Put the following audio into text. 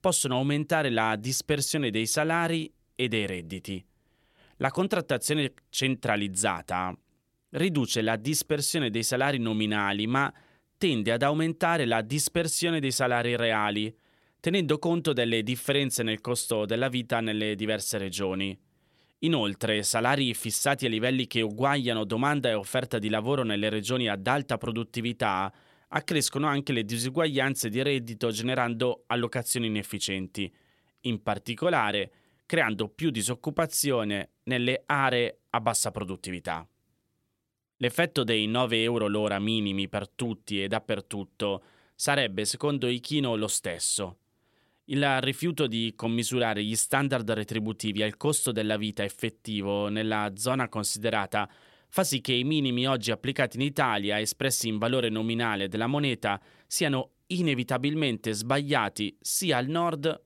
possono aumentare la dispersione dei salari e dei redditi. La contrattazione centralizzata riduce la dispersione dei salari nominali, ma tende ad aumentare la dispersione dei salari reali, tenendo conto delle differenze nel costo della vita nelle diverse regioni. Inoltre, salari fissati a livelli che uguagliano domanda e offerta di lavoro nelle regioni ad alta produttività accrescono anche le disuguaglianze di reddito, generando allocazioni inefficienti. In particolare. Creando più disoccupazione nelle aree a bassa produttività. L'effetto dei 9 euro l'ora minimi per tutti e dappertutto sarebbe, secondo Ichino, lo stesso. Il rifiuto di commisurare gli standard retributivi al costo della vita effettivo nella zona considerata fa sì che i minimi oggi applicati in Italia, espressi in valore nominale della moneta, siano inevitabilmente sbagliati sia al nord